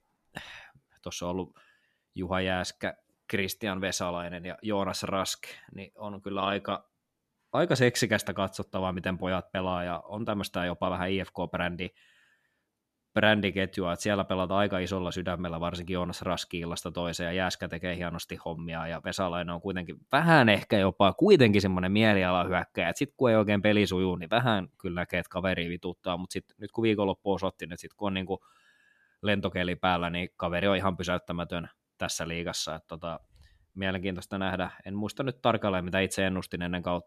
tuossa on ollut Juha Jääskä, Kristian Vesalainen ja Joonas Rask, niin on kyllä aika, aika seksikästä katsottavaa, miten pojat pelaa ja on tämmöistä jopa vähän IFK-brändiä, brändiketjua, että siellä pelataan aika isolla sydämellä, varsinkin Jonas Raskiillasta toiseen, ja Jääskä tekee hienosti hommia, ja Vesalainen on kuitenkin vähän ehkä jopa kuitenkin semmoinen mielialahyökkäjä, että sitten kun ei oikein peli sujuu, niin vähän kyllä näkee, että kaveri vituttaa, mutta sitten nyt kun viikonloppu osoitti, nyt sitten kun on niinku lentokeli päällä, niin kaveri on ihan pysäyttämätön tässä liigassa, että tota, mielenkiintoista nähdä, en muista nyt tarkalleen, mitä itse ennustin ennen